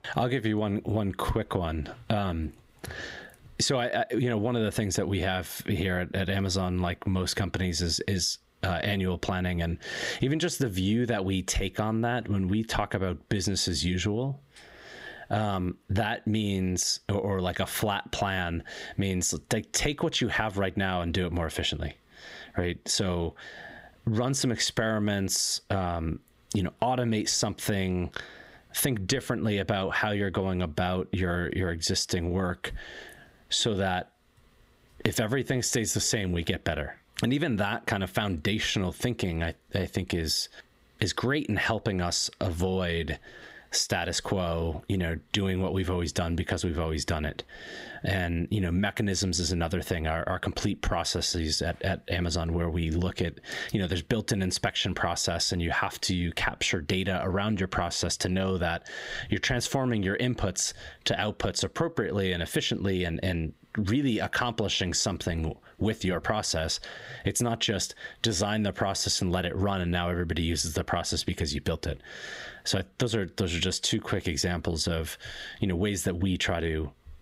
give you one one quick one. Um, so I, I, you know, one of the things that we have here at, at Amazon, like most companies, is is uh, annual planning, and even just the view that we take on that when we talk about business as usual, um, that means or, or like a flat plan means like, take what you have right now and do it more efficiently, right? So run some experiments, um, you know, automate something think differently about how you're going about your your existing work so that if everything stays the same we get better and even that kind of foundational thinking i i think is is great in helping us avoid status quo you know doing what we've always done because we've always done it and you know mechanisms is another thing our, our complete processes at, at amazon where we look at you know there's built-in inspection process and you have to capture data around your process to know that you're transforming your inputs to outputs appropriately and efficiently and, and really accomplishing something with your process it's not just design the process and let it run and now everybody uses the process because you built it so those are those are just two quick examples of you know ways that we try to